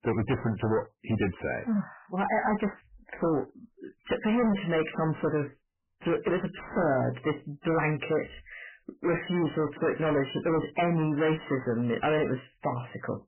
that was different to what he did say? Oh, well, I, I just thought to, for him to make some sort of it was absurd, this blanket. Refusal to acknowledge that there was any racism. I mean, it was farcical.